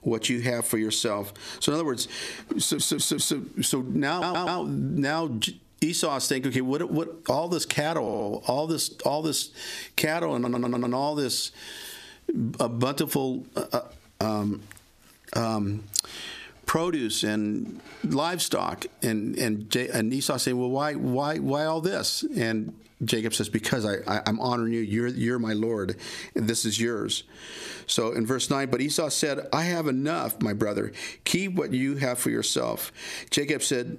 what you have for yourself so in other words so so now now. Esau's thinking, okay, what, what, all this cattle, all this, all this cattle and all this bountiful uh, um, um, produce and livestock, and and, ja- and Esau saying, well, why, why, why, all this? And Jacob says, because I, am honoring you. you're, you're my lord. And this is yours. So in verse nine, but Esau said, I have enough, my brother. Keep what you have for yourself. Jacob said,